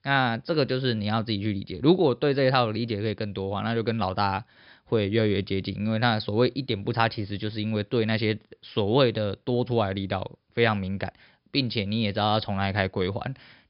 这个就是你要自己去理解。如果对这一套的理解可以更多的话，那就跟老大。会越来越接近，因为它所谓一点不差，其实就是因为对那些所谓的多出来的力道非常敏感，并且你也知道它从哪里开归还